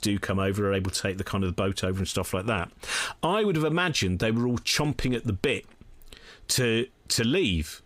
do come over are able to take the kind of the boat over and stuff like that. I would have imagined they were all chomping at the bit to to leave.